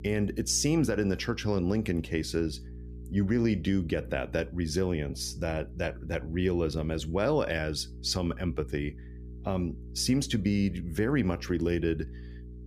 And it seems that in the Churchill and Lincoln cases, you really do get that that resilience that that, that realism as well as some empathy um, seems to be very much related